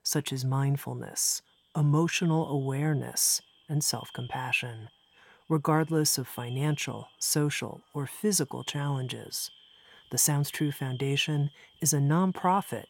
Such as mindfulness, emotional awareness, and self compassion, regardless of financial, social, or physical challenges. The Sounds True Foundation is a nonprofit